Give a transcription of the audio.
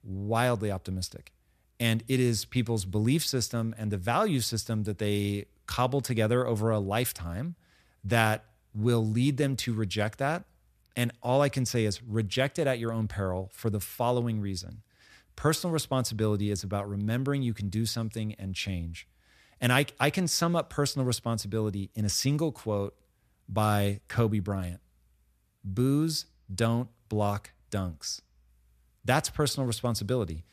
wildly optimistic. And it is people's belief system and the value system that they cobble together over a lifetime that will lead them to reject that. And all I can say is reject it at your own peril for the following reason personal responsibility is about remembering you can do something and change. And I, I can sum up personal responsibility in a single quote by Kobe Bryant booze. Don't block dunks. That's personal responsibility.